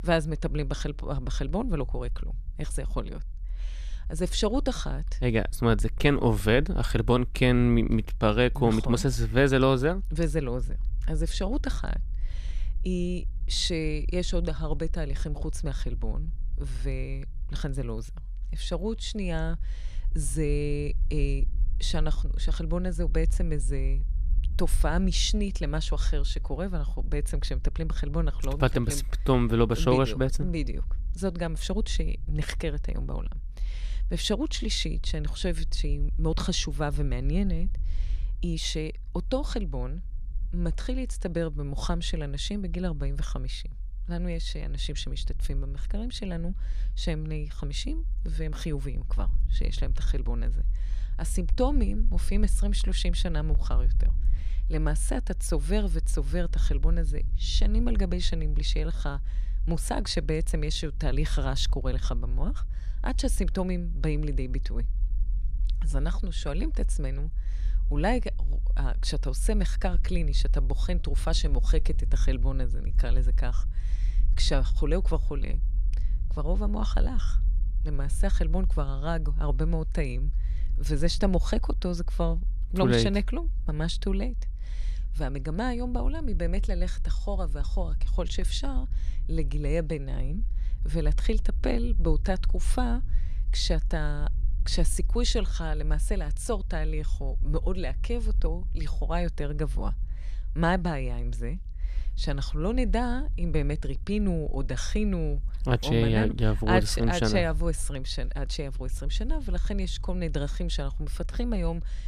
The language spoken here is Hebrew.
ואז מטפלים בחלב, בחלבון ולא קורה כלום. איך זה יכול להיות? אז אפשרות אחת... רגע, זאת אומרת, זה כן עובד, החלבון כן מתפרק נכון, או מתמוסס, וזה לא עוזר? וזה לא עוזר. אז אפשרות אחת היא שיש עוד הרבה תהליכים חוץ מהחלבון, ולכן זה לא עוזר. אפשרות שנייה, זה... שאנחנו, שהחלבון הזה הוא בעצם איזו תופעה משנית למשהו אחר שקורה, ואנחנו בעצם, כשמטפלים בחלבון, אנחנו לא... טפלתם בספטום ולא בשורש בדיוק, בעצם? בדיוק, בדיוק. זאת גם אפשרות שנחקרת היום בעולם. ואפשרות שלישית, שאני חושבת שהיא מאוד חשובה ומעניינת, היא שאותו חלבון מתחיל להצטבר במוחם של אנשים בגיל 40 ו-50. לנו יש אנשים שמשתתפים במחקרים שלנו שהם בני 50 והם חיוביים כבר, שיש להם את החלבון הזה. הסימפטומים מופיעים 20-30 שנה מאוחר יותר. למעשה, אתה צובר וצובר את החלבון הזה שנים על גבי שנים בלי שיהיה לך מושג שבעצם יש איזשהו תהליך רעש קורה לך במוח, עד שהסימפטומים באים לידי ביטוי. אז אנחנו שואלים את עצמנו, אולי כשאתה עושה מחקר קליני, כשאתה בוחן תרופה שמוחקת את החלבון הזה, נקרא לזה כך, כשהחולה הוא כבר חולה, כבר רוב המוח הלך. למעשה החלבון כבר הרג הרבה מאוד טעים, וזה שאתה מוחק אותו זה כבר תולית. לא משנה כלום, ממש טולט. והמגמה היום בעולם היא באמת ללכת אחורה ואחורה ככל שאפשר לגילי הביניים, ולהתחיל לטפל באותה תקופה כשאתה... שהסיכוי שלך למעשה לעצור תהליך או מאוד לעכב אותו, לכאורה יותר גבוה. מה הבעיה עם זה? שאנחנו לא נדע אם באמת ריפינו או דחינו... עד שיעברו עוד 20, 20 שנה. עד שיעברו 20 שנה, ולכן יש כל מיני דרכים שאנחנו מפתחים היום